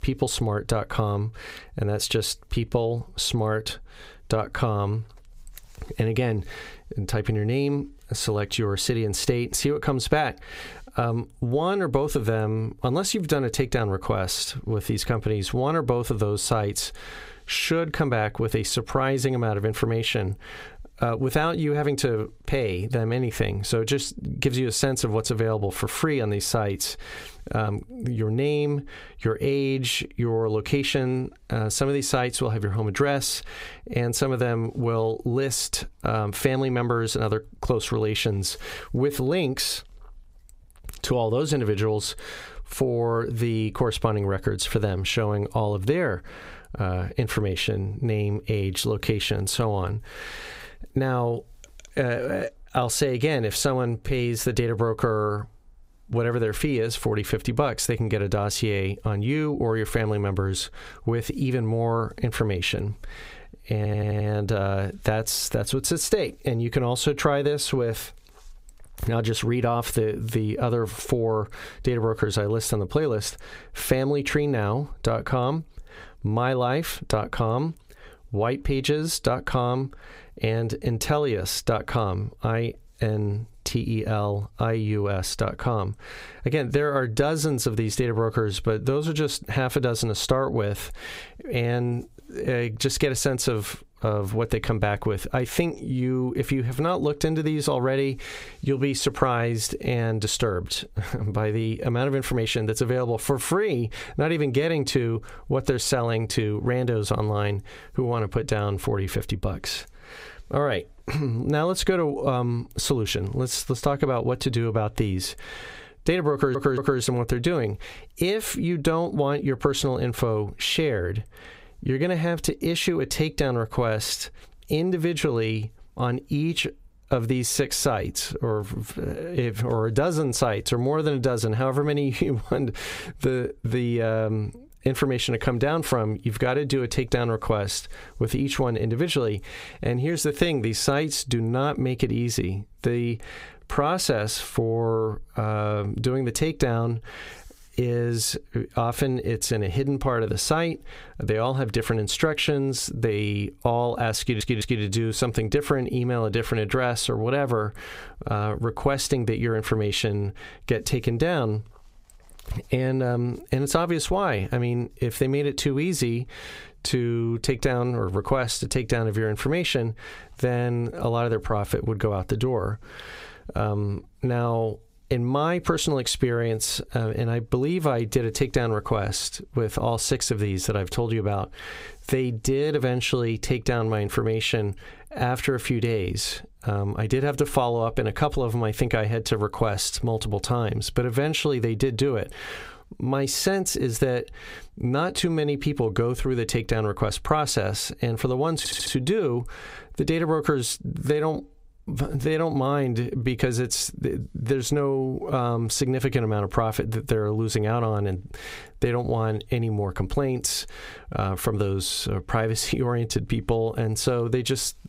peoplesmart.com, and that's just peoplesmart.com. And again, type in your name, select your city and state, see what comes back. Um, one or both of them, unless you've done a takedown request with these companies, one or both of those sites should come back with a surprising amount of information uh, without you having to pay them anything. So it just gives you a sense of what's available for free on these sites um, your name, your age, your location. Uh, some of these sites will have your home address, and some of them will list um, family members and other close relations with links to all those individuals for the corresponding records for them showing all of their uh, information name age location and so on now uh, i'll say again if someone pays the data broker whatever their fee is 40 50 bucks they can get a dossier on you or your family members with even more information and uh, that's that's what's at stake and you can also try this with and I'll just read off the, the other four data brokers I list on the playlist: FamilyTreeNow.com, MyLife.com, WhitePages.com, and Intellius.com. I n t e l i u s.com. Again, there are dozens of these data brokers, but those are just half a dozen to start with, and uh, just get a sense of of what they come back with. I think you, if you have not looked into these already, You'll be surprised and disturbed by the amount of information that's available for free. Not even getting to what they're selling to randos online who want to put down 40, 50 bucks. All right, now let's go to um, solution. Let's let's talk about what to do about these data brokers and what they're doing. If you don't want your personal info shared, you're going to have to issue a takedown request individually on each of these six sites or, if, or a dozen sites or more than a dozen however many you want the, the um, information to come down from you've got to do a takedown request with each one individually and here's the thing these sites do not make it easy the process for uh, doing the takedown is often it's in a hidden part of the site they all have different instructions. They all ask you to do something different, email a different address or whatever, uh, requesting that your information get taken down. And, um, and it's obvious why. I mean if they made it too easy to take down or request a take down of your information, then a lot of their profit would go out the door. Um, now, in my personal experience, uh, and I believe I did a takedown request with all six of these that I've told you about, they did eventually take down my information after a few days. Um, I did have to follow up, and a couple of them I think I had to request multiple times, but eventually they did do it. My sense is that not too many people go through the takedown request process. And for the ones who do, the data brokers, they don't. They don't mind because it's there's no um, significant amount of profit that they're losing out on and they don't want any more complaints uh, from those uh, privacy oriented people. And so they just